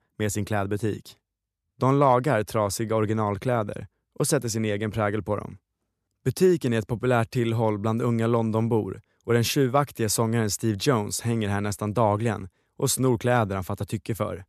med sin klädbutik. De lagar trasiga originalkläder och sätter sin egen prägel på dem. Butiken är ett populärt tillhåll bland unga Londonbor och den tjuvaktige sångaren Steve Jones hänger här nästan dagligen och snor han fattar tycke för.